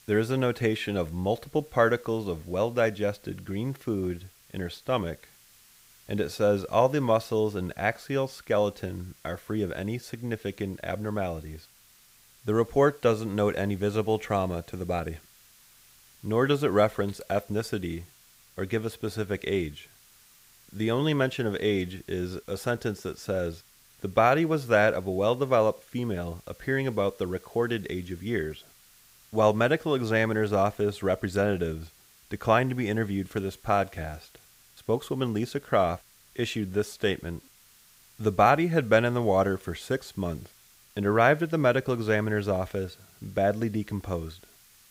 There is a notation of multiple particles of well digested green food in her stomach, and it says all the muscles and axial skeleton are free of any significant abnormalities. The report doesn't note any visible trauma to the body, nor does it reference ethnicity or give a specific age. The only mention of age is a sentence that says, The body was that of a well developed female, appearing about the recorded age of years. While medical examiner's office representatives declined to be interviewed for this podcast, spokeswoman Lisa Croft issued this statement The body had been in the water for six months and arrived at the medical examiner's office badly decomposed.